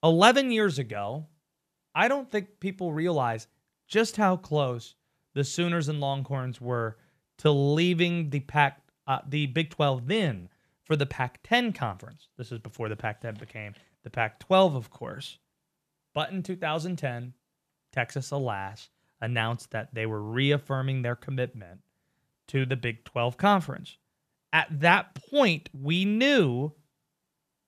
11 years ago, I don't think people realize just how close the Sooners and Longhorns were to leaving the Pac, uh, the Big 12 then for the Pac 10 conference. This is before the Pac 10 became the Pac 12, of course. But in 2010, Texas, alas, announced that they were reaffirming their commitment to the Big 12 conference. At that point, we knew